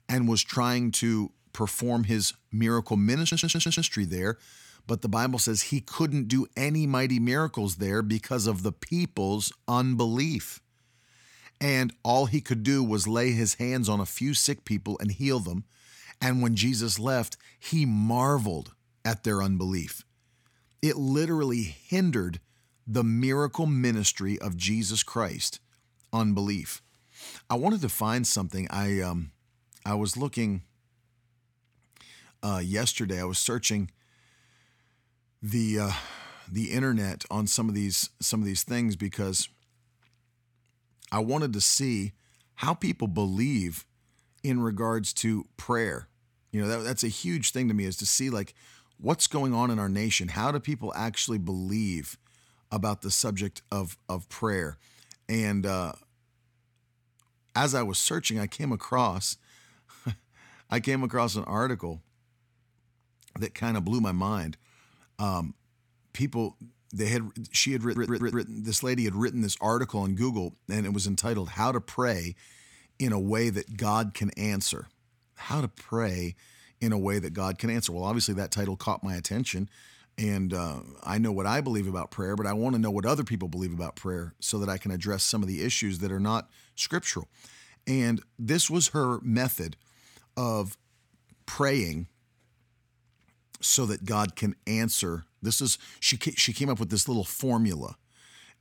and was trying to perform his miracle ministry there. But the Bible says he couldn't do any mighty miracles there because of the people's unbelief. And all he could do was lay his hands on a few sick people and heal them. And when Jesus left, he marvelled at their unbelief. It literally hindered the miracle ministry of Jesus Christ. Unbelief. I wanted to find something. I um, I was looking uh, yesterday. I was searching the uh, the internet on some of these some of these things because. I wanted to see how people believe in regards to prayer. You know, that, that's a huge thing to me, is to see like what's going on in our nation. How do people actually believe about the subject of, of prayer? And uh, as I was searching, I came across I came across an article that kind of blew my mind. Um, people. They had. She had written. This lady had written this article on Google, and it was entitled "How to Pray in a Way That God Can Answer." How to pray in a way that God can answer? Well, obviously that title caught my attention, and uh, I know what I believe about prayer, but I want to know what other people believe about prayer so that I can address some of the issues that are not scriptural. And this was her method of praying. So that God can answer. This is, she, she came up with this little formula,